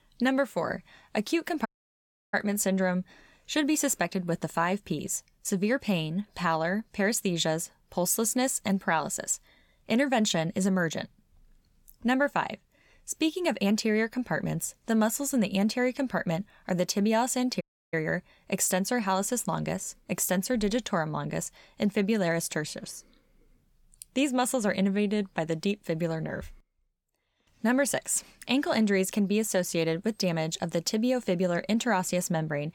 Number four: acute compartment syndrome should be suspected with the five P's: severe pain, pallor, paresthesias, pulselessness, and paralysis. Intervention is emergent. Number five. Speaking of anterior compartments, the muscles in the anterior compartment are the tibialis anterior, extensor hallucis longus, extensor digitorum longus, and fibularis tertius. These muscles are innervated by the deep fibular nerve. Number six: ankle injuries can be associated with damage of the tibiofibular interosseous membrane